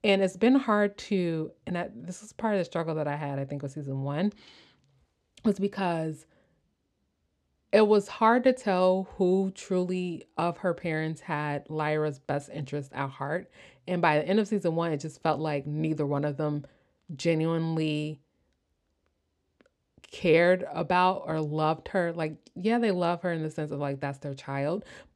And it's been hard to, and I, this was part of the struggle that I had, I think, with season one, was because it was hard to tell who truly of her parents had Lyra's best interest at heart. And by the end of season one, it just felt like neither one of them genuinely cared about or loved her, like, yeah, they love her in the sense of like that's their child.